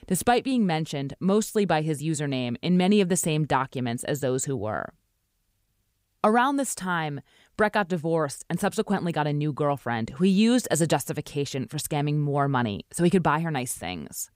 despite being mentioned mostly by his username in many of the same documents as those who were. Around this time, Brett got divorced and subsequently got a new girlfriend who he used as a justification for scamming more money so he could buy her nice things.